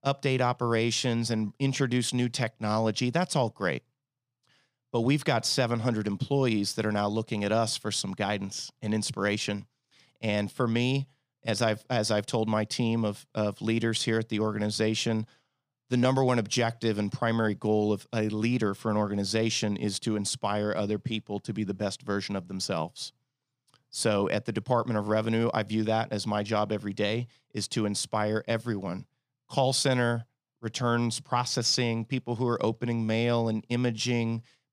update operations and introduce new technology that's all great but we've got 700 employees that are now looking at us for some guidance and inspiration and for me as i've as i've told my team of of leaders here at the organization the number one objective and primary goal of a leader for an organization is to inspire other people to be the best version of themselves so at the department of revenue i view that as my job every day is to inspire everyone call center returns processing people who are opening mail and imaging